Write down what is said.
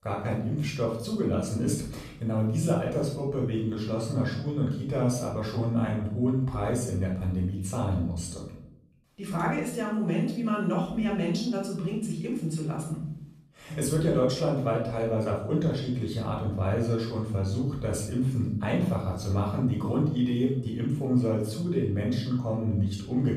gar kein Impfstoff zugelassen ist. Genau diese Altersgruppe wegen geschlossener Schule und Kitas aber schon einen hohen Preis in der Pandemie zahlen musste. Die Frage ist ja im Moment, wie man noch mehr Menschen dazu bringt, sich impfen zu lassen. Es wird ja deutschlandweit teilweise auf unterschiedliche Art und Weise schon versucht, das Impfen einfacher zu machen. Die Grundidee: Die Impfung soll zu den Menschen kommen, nicht